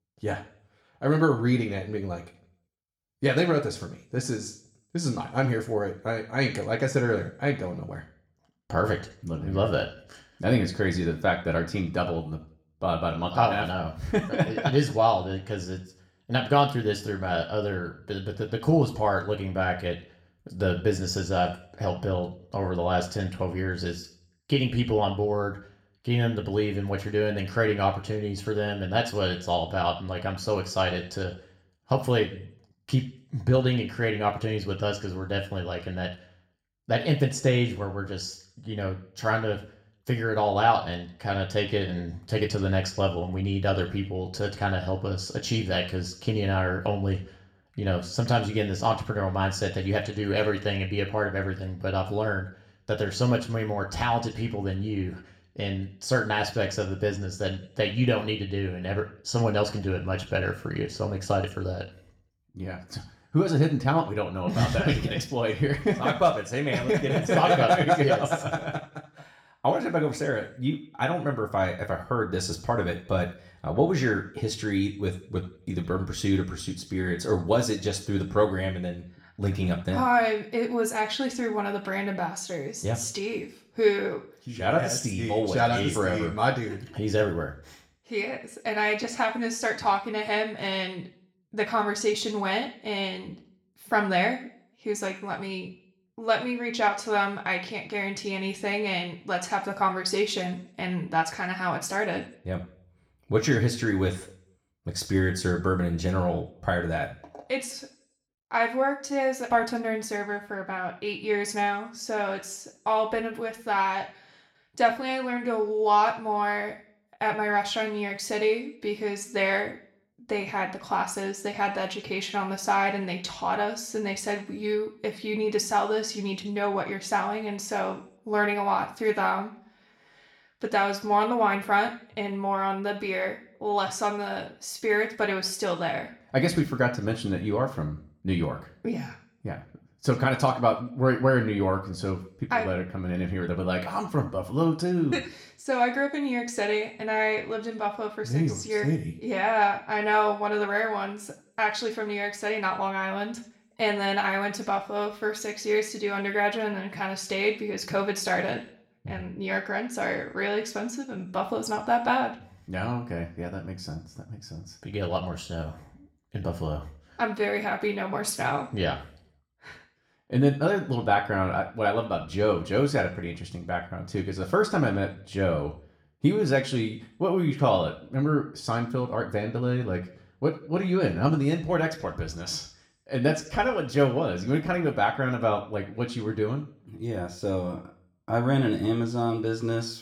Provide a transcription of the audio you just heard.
Yeah. I remember reading it and being like yeah they wrote this for me this is this is mine i'm here for it i i ain't go like i said earlier i ain't going nowhere perfect we yeah. love that i think it's crazy the fact that our team doubled in the, uh, about a month Oh, and a half. i know it, it is wild because it's and i've gone through this through my other but the, the coolest part looking back at the businesses i've helped build over the last 10 12 years is getting people on board getting them to believe in what you're doing then creating opportunities for them and that's what it's all about and like i'm so excited to hopefully building and creating opportunities with us because we're definitely like in that that infant stage where we're just you know trying to figure it all out and kind of take it and take it to the next level and we need other people to, to kind of help us achieve that because Kenny and I are only you know sometimes you get in this entrepreneurial mindset that you have to do everything and be a part of everything. but I've learned that there's so much more talented people than you in certain aspects of the business that, that you don't need to do and ever someone else can do it much better for you. So I'm excited for that. Yeah, so who has a hidden talent we don't know about that when you can exploit here? Talk puppets, hey man, let's get in. Talk about yes. I want to jump back over Sarah. You, I don't remember if I if I heard this as part of it, but uh, what was your history with with either Burn Pursuit or Pursuit Spirits, or was it just through the program and then linking up then? Um, it was actually through one of the brand ambassadors, yeah. Steve, who shout yeah, out to Steve, Steve. Oh, shout out hey, to Forever, Steve, my dude, he's everywhere. He is, and I just happened to start talking to him and the conversation went and from there he was like let me let me reach out to them i can't guarantee anything and let's have the conversation and that's kind of how it started yeah what's your history with spirits or bourbon in general prior to that it's i've worked as a bartender and server for about eight years now so it's all been with that definitely i learned a lot more at my restaurant in new york city because they're they had the classes they had the education on the side and they taught us and they said you if you need to sell this you need to know what you're selling and so learning a lot through them but that was more on the wine front and more on the beer less on the spirits but it was still there i guess we forgot to mention that you are from new york yeah yeah so, kind of talk about where are we're in New York, and so if people that are coming in here, they'll be like, "I'm from Buffalo too." so, I grew up in New York City, and I lived in Buffalo for New six years. City, yeah, I know one of the rare ones, actually, from New York City, not Long Island. And then I went to Buffalo for six years to do undergraduate, and then kind of stayed because COVID started, mm-hmm. and New York rents are really expensive, and Buffalo's not that bad. No, okay, yeah, that makes sense. That makes sense. But you get a lot more snow in Buffalo. I'm very happy, no more snow. Yeah. And then another little background what I love about Joe Joe's got a pretty interesting background too cuz the first time I met Joe he was actually what would you call it remember Seinfeld art vandalay like what what are you in I'm in the import export business and that's kind of what Joe was you want to kind of give a background about like what you were doing yeah so I ran an Amazon business